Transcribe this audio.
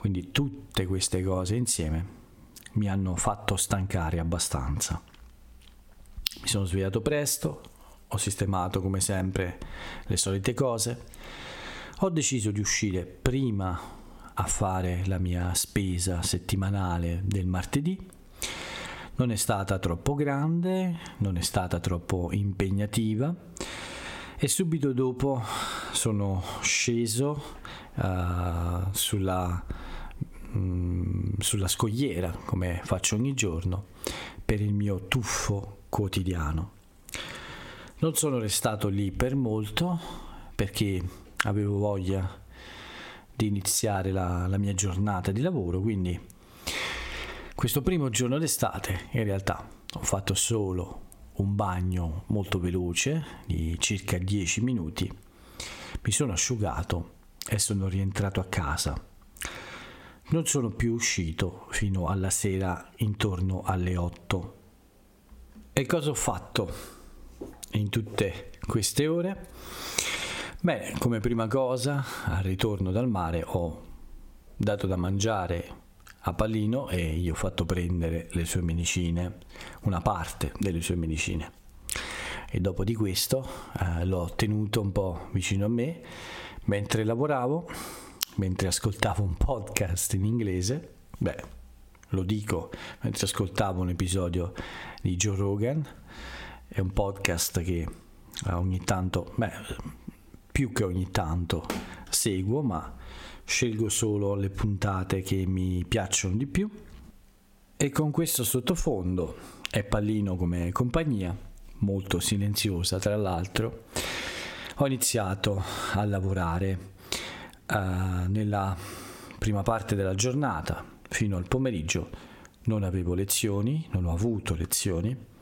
tutte queste cose insieme mi hanno fatto stancare abbastanza. Mi sono svegliato presto, ho sistemato come sempre le solite cose, ho deciso di uscire prima a fare la mia spesa settimanale del martedì, non è stata troppo grande, non è stata troppo impegnativa. E subito dopo sono sceso uh, sulla, mh, sulla scogliera come faccio ogni giorno per il mio tuffo quotidiano. Non sono restato lì per molto perché avevo voglia di iniziare la, la mia giornata di lavoro. Quindi, questo primo giorno d'estate, in realtà, ho fatto solo un bagno molto veloce. Circa dieci minuti mi sono asciugato e sono rientrato a casa. Non sono più uscito fino alla sera, intorno alle otto e cosa ho fatto in tutte queste ore? Beh, come prima cosa, al ritorno dal mare ho dato da mangiare a Pallino e gli ho fatto prendere le sue medicine, una parte delle sue medicine e dopo di questo eh, l'ho tenuto un po' vicino a me, mentre lavoravo, mentre ascoltavo un podcast in inglese, beh, lo dico, mentre ascoltavo un episodio di Joe Rogan, è un podcast che ogni tanto, beh, più che ogni tanto seguo, ma scelgo solo le puntate che mi piacciono di più, e con questo sottofondo, è Pallino come compagnia, molto silenziosa tra l'altro, ho iniziato a lavorare eh, nella prima parte della giornata fino al pomeriggio, non avevo lezioni, non ho avuto lezioni